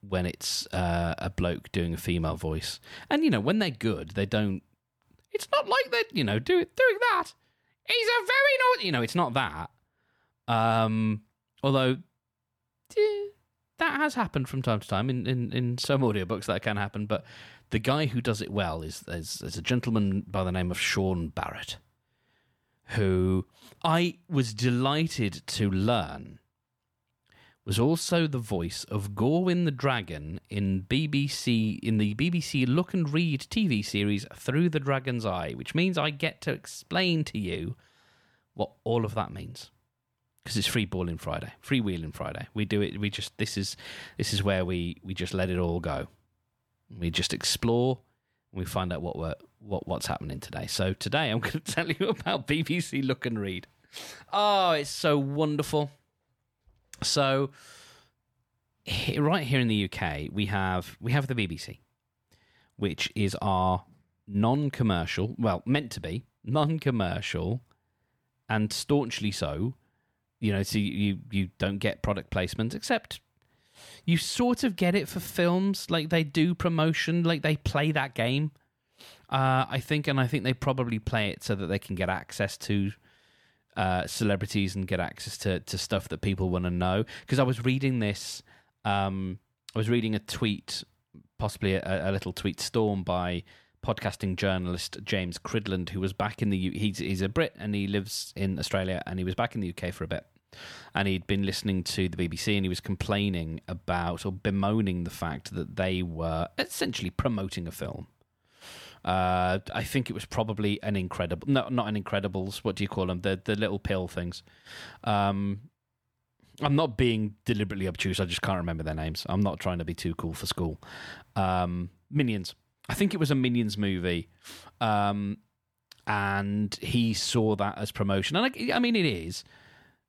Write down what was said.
when it's uh, a bloke doing a female voice and you know when they're good they don't it's not like they are you know do it doing that he's a very not, you know it's not that um although yeah. That has happened from time to time in, in, in some audiobooks that can happen, but the guy who does it well is there's a gentleman by the name of Sean Barrett, who I was delighted to learn was also the voice of Gawain the Dragon in BBC in the BBC Look and Read TV series Through the Dragon's Eye, which means I get to explain to you what all of that means. 'Cause it's free balling Friday, free wheeling Friday. We do it, we just this is this is where we, we just let it all go. We just explore and we find out what, we're, what what's happening today. So today I'm gonna to tell you about BBC Look and Read. Oh, it's so wonderful. So here, right here in the UK we have we have the BBC, which is our non commercial, well, meant to be non commercial and staunchly so. You know, so you, you don't get product placement except you sort of get it for films like they do promotion, like they play that game, uh, I think. And I think they probably play it so that they can get access to uh, celebrities and get access to, to stuff that people want to know. Because I was reading this, um, I was reading a tweet, possibly a, a little tweet storm by podcasting journalist James Cridland, who was back in the, U- he's, he's a Brit and he lives in Australia and he was back in the UK for a bit. And he'd been listening to the BBC, and he was complaining about or bemoaning the fact that they were essentially promoting a film. Uh, I think it was probably an Incredible, no, not an Incredibles. What do you call them? The the little pill things. Um, I'm not being deliberately obtuse. I just can't remember their names. I'm not trying to be too cool for school. Um, Minions. I think it was a Minions movie, um, and he saw that as promotion. And I, I mean, it is.